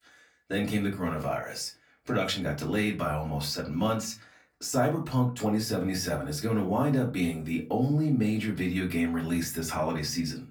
then came the coronavirus. Production got delayed by almost 7 months. Cyberpunk 2077 is going to wind up being the only major video game release this holiday season.